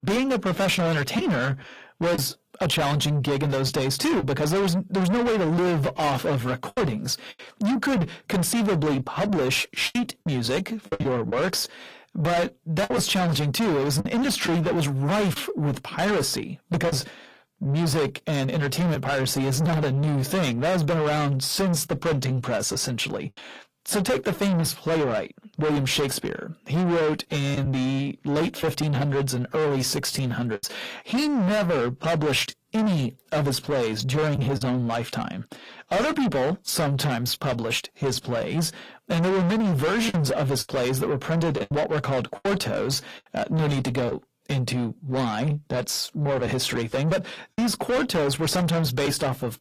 being a professional entertainer was a challenging gig in those days too because there was there was no way to live off of recordings. You could conceivably publish sheet music for your works, but that was challenging too. It was an industry that was rife with piracy because music and entertainment piracy is not a new thing. That's been around since the printing press essentially. So, take the famous playwright, William Shakespeare. He wrote in the late 1500s and early 1600s. He never published any of his plays during his own lifetime. Other people sometimes published his plays, and there were many versions of his plays that were printed in what were called quartos. Uh, no need to go. Into why. That's more of a history thing. But these quartos were sometimes based off of